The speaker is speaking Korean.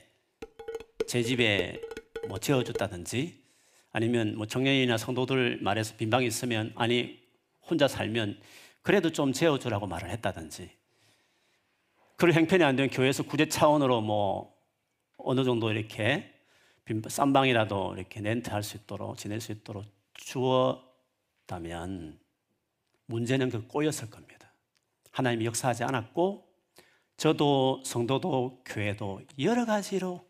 제 집에 뭐 재워줬다든지 아니면 뭐 청년이나 성도들 말해서 빈방 있으면 아니 혼자 살면 그래도 좀 재워주라고 말을 했다든지 그런 행편이 안된 교회에서 구제 차원으로 뭐. 어느 정도 이렇게 쌈방이라도 이렇게 렌트할 수 있도록 지낼 수 있도록 주어다면 문제는 그 꼬였을 겁니다. 하나님이 역사하지 않았고 저도 성도도 교회도 여러 가지로